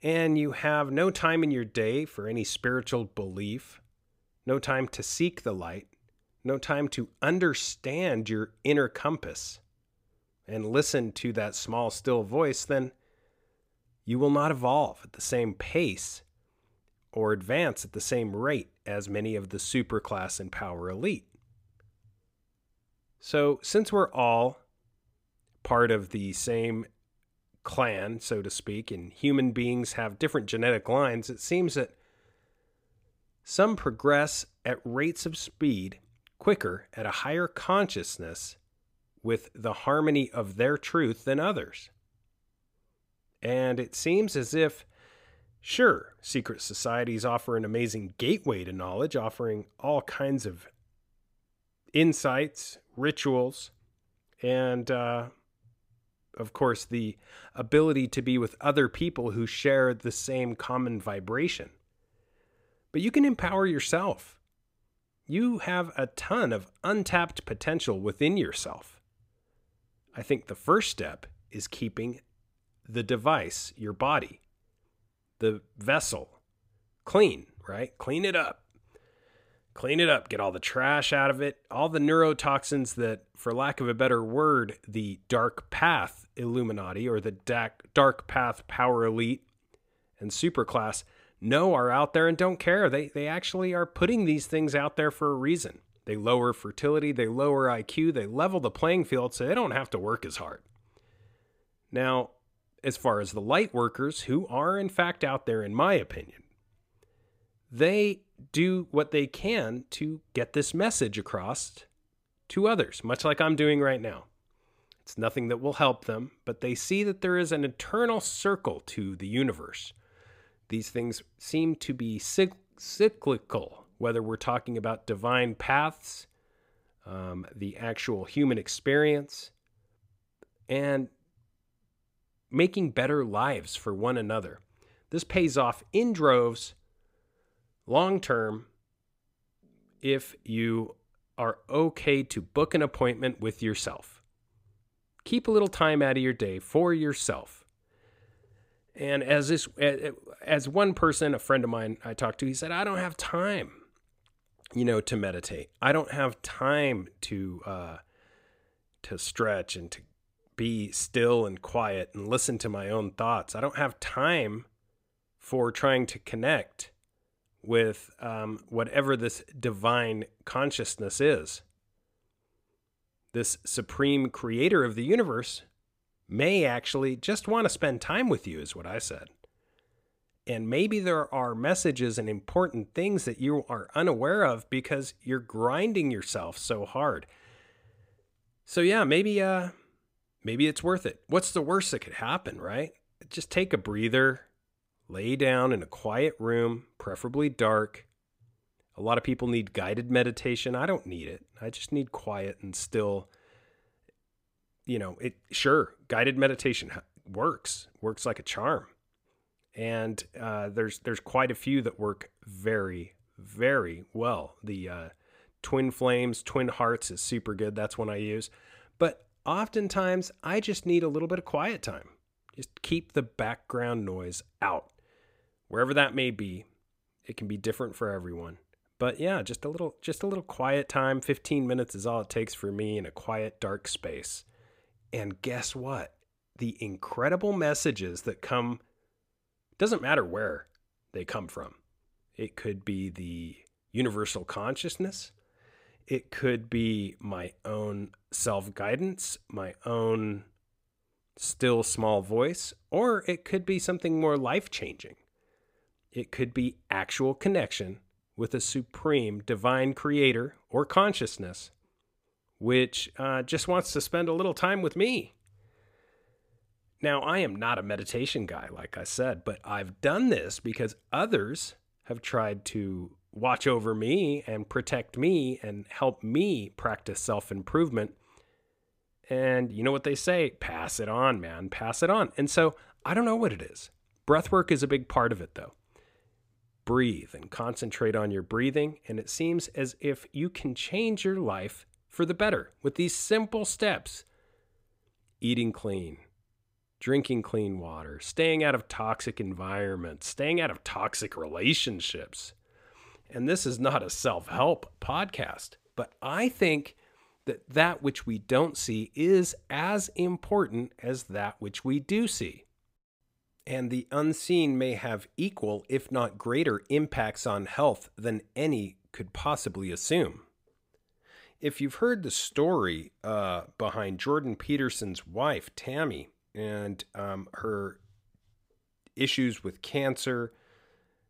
and you have no time in your day for any spiritual belief, no time to seek the light, no time to understand your inner compass and listen to that small, still voice, then you will not evolve at the same pace or advance at the same rate as many of the superclass and power elite. So, since we're all part of the same clan so to speak and human beings have different genetic lines it seems that some progress at rates of speed quicker at a higher consciousness with the harmony of their truth than others and it seems as if sure secret societies offer an amazing gateway to knowledge offering all kinds of insights rituals and uh of course, the ability to be with other people who share the same common vibration. But you can empower yourself. You have a ton of untapped potential within yourself. I think the first step is keeping the device, your body, the vessel clean, right? Clean it up. Clean it up. Get all the trash out of it, all the neurotoxins that, for lack of a better word, the dark path illuminati or the dark path power elite and superclass no are out there and don't care they, they actually are putting these things out there for a reason they lower fertility they lower iq they level the playing field so they don't have to work as hard now as far as the light workers who are in fact out there in my opinion they do what they can to get this message across to others much like i'm doing right now it's nothing that will help them, but they see that there is an eternal circle to the universe. These things seem to be cyc- cyclical, whether we're talking about divine paths, um, the actual human experience, and making better lives for one another. This pays off in droves long term if you are okay to book an appointment with yourself. Keep a little time out of your day for yourself. And as this, as one person, a friend of mine, I talked to, he said, "I don't have time, you know, to meditate. I don't have time to uh, to stretch and to be still and quiet and listen to my own thoughts. I don't have time for trying to connect with um, whatever this divine consciousness is." this supreme creator of the universe may actually just want to spend time with you is what i said and maybe there are messages and important things that you are unaware of because you're grinding yourself so hard so yeah maybe uh, maybe it's worth it what's the worst that could happen right just take a breather lay down in a quiet room preferably dark a lot of people need guided meditation. I don't need it. I just need quiet and still. You know, it sure guided meditation works works like a charm. And uh, there's there's quite a few that work very very well. The uh, twin flames, twin hearts is super good. That's one I use. But oftentimes I just need a little bit of quiet time. Just keep the background noise out wherever that may be. It can be different for everyone. But yeah, just a little just a little quiet time, 15 minutes is all it takes for me in a quiet dark space. And guess what? The incredible messages that come doesn't matter where they come from. It could be the universal consciousness. It could be my own self-guidance, my own still small voice, or it could be something more life-changing. It could be actual connection. With a supreme divine creator or consciousness, which uh, just wants to spend a little time with me. Now, I am not a meditation guy, like I said, but I've done this because others have tried to watch over me and protect me and help me practice self improvement. And you know what they say? Pass it on, man, pass it on. And so I don't know what it is. Breathwork is a big part of it, though. Breathe and concentrate on your breathing. And it seems as if you can change your life for the better with these simple steps eating clean, drinking clean water, staying out of toxic environments, staying out of toxic relationships. And this is not a self help podcast, but I think that that which we don't see is as important as that which we do see. And the unseen may have equal, if not greater, impacts on health than any could possibly assume. If you've heard the story uh, behind Jordan Peterson's wife, Tammy, and um, her issues with cancer,